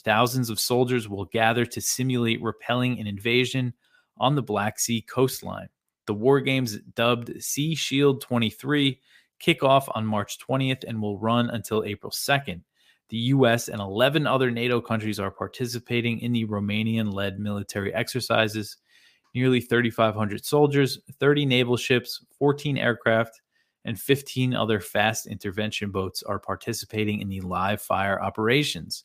Thousands of soldiers will gather to simulate repelling an invasion on the Black Sea coastline. The war games, dubbed Sea Shield 23, kick off on March 20th and will run until April 2nd. The U.S. and 11 other NATO countries are participating in the Romanian-led military exercises. Nearly 3,500 soldiers, 30 naval ships, 14 aircraft, and 15 other fast intervention boats are participating in the live-fire operations.